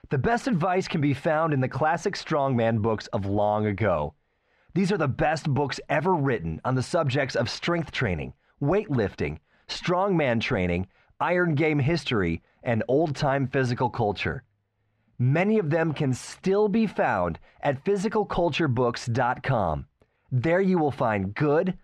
the best advice can be found in the classic strongman books of long ago. These are the best books ever written on the subjects of strength training, weightlifting, strongman training, iron game history, and old time physical culture. Many of them can still be found at physicalculturebooks.com. There you will find good,